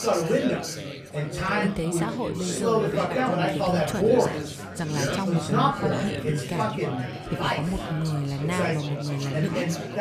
Mình thấy xã hội bây giờ đang đặt ra một cái tiêu chuẩn rằng là trong một cái mối quan hệ tình cảm ấy thì phải có một người là nam và một người là nữ